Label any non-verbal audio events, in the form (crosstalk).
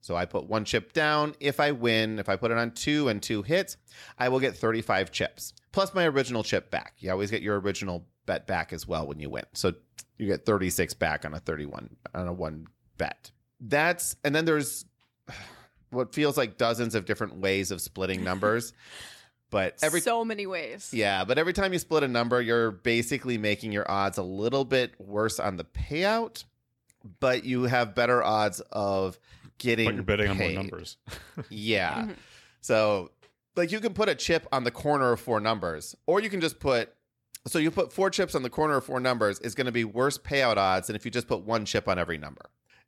So I put one chip down. If I win, if I put it on two and two hits, I will get 35 chips plus my original chip back. You always get your original bet back as well when you win. So. You get 36 back on a 31, on a one bet. That's and then there's what feels like dozens of different ways of splitting numbers. But every so many ways. Yeah, but every time you split a number, you're basically making your odds a little bit worse on the payout, but you have better odds of getting but you're betting on more numbers. (laughs) yeah. Mm-hmm. So like you can put a chip on the corner of four numbers, or you can just put so you put four chips on the corner of four numbers is going to be worse payout odds than if you just put one chip on every number.